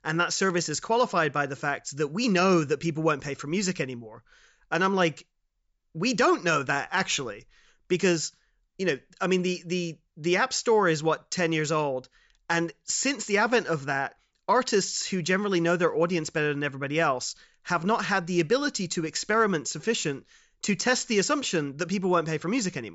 and that service is qualified by the fact that we know that people won't pay for music anymore. And I'm like we don't know that actually because you know I mean the the the app store is what 10 years old and since the advent of that artists who generally know their audience better than everybody else have not had the ability to experiment sufficient to test the assumption that people won't pay for music